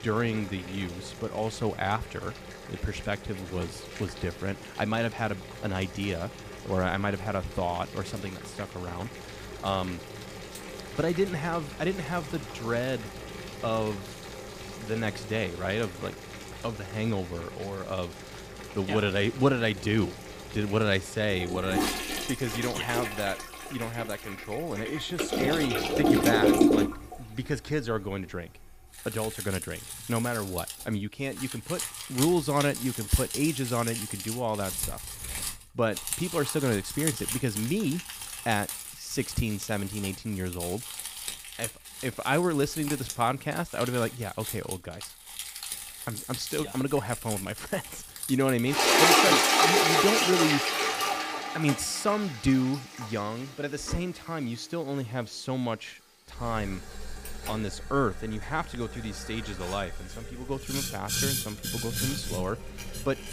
during the use but also after the perspective was was different i might have had a, an idea or i might have had a thought or something that stuck around um but i didn't have i didn't have the dread of the next day right of like of the hangover or of the yeah. what did i what did i do did what did i say what did i because you don't yeah. have that you don't have that control and it's just scary thinking back like because kids are going to drink Adults are going to drink no matter what. I mean, you can't, you can put rules on it. You can put ages on it. You can do all that stuff, but people are still going to experience it. Because me at 16, 17, 18 years old, if, if I were listening to this podcast, I would have be like, yeah, okay, old guys, I'm, I'm still, yeah. I'm going to go have fun with my friends. you know what I mean? But it's like, yeah. you, you don't really, I mean, some do young, but at the same time, you still only have so much time on this earth and you have to go through these stages of life and some people go through them faster and some people go through them slower but